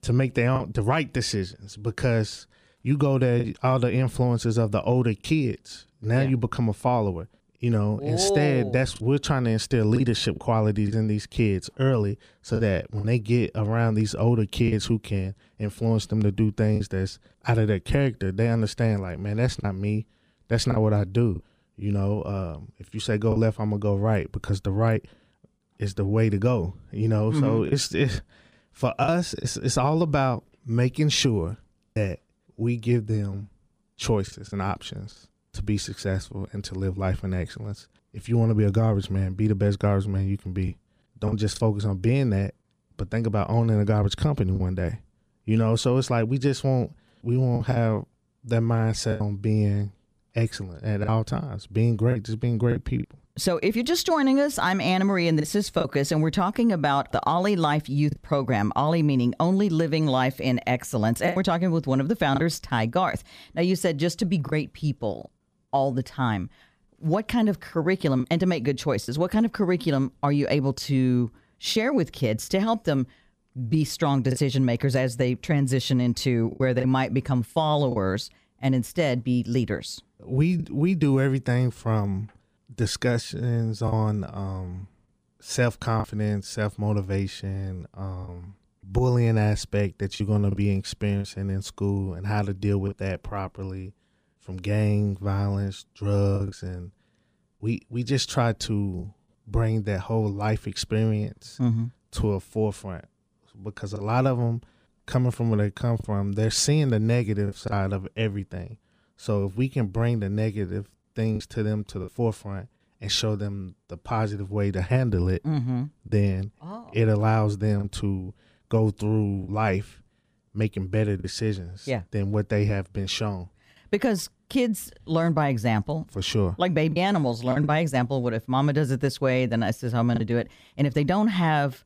to make their own the right decisions because you go there all the influences of the older kids. Now yeah. you become a follower you know Ooh. instead that's we're trying to instill leadership qualities in these kids early so that when they get around these older kids who can influence them to do things that's out of their character they understand like man that's not me that's not what i do you know um, if you say go left i'm gonna go right because the right is the way to go you know mm-hmm. so it's, it's for us it's, it's all about making sure that we give them choices and options to be successful and to live life in excellence. If you want to be a garbage man, be the best garbage man you can be. Don't just focus on being that, but think about owning a garbage company one day. You know, so it's like we just won't we won't have that mindset on being excellent at all times. Being great, just being great people. So if you're just joining us, I'm Anna Marie and this is Focus. And we're talking about the Ollie Life Youth Program. Ollie meaning only living life in excellence. And we're talking with one of the founders, Ty Garth. Now you said just to be great people. All the time, what kind of curriculum and to make good choices, what kind of curriculum are you able to share with kids to help them be strong decision makers as they transition into where they might become followers and instead be leaders? We we do everything from discussions on um, self confidence, self motivation, um, bullying aspect that you're going to be experiencing in school and how to deal with that properly. From gang violence, drugs, and we we just try to bring that whole life experience mm-hmm. to a forefront, because a lot of them coming from where they come from, they're seeing the negative side of everything. So if we can bring the negative things to them to the forefront and show them the positive way to handle it, mm-hmm. then oh. it allows them to go through life making better decisions yeah. than what they have been shown. Because kids learn by example. For sure. Like baby animals learn by example. What if mama does it this way, then I says how I'm gonna do it. And if they don't have